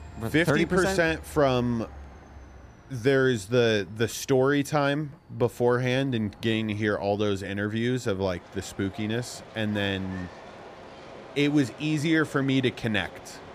Fifty percent from there is the the story time beforehand, and getting to hear all those interviews of like the spookiness, and then. It was easier for me to connect,